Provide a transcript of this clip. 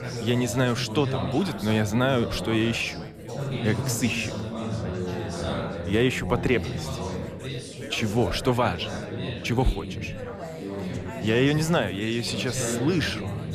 я не знаю, что там будет, но я знаю, что я ищу, я как сыщик. Я ищу потребность чего, что важно, чего хочешь. Я ее не знаю, я ее сейчас слышу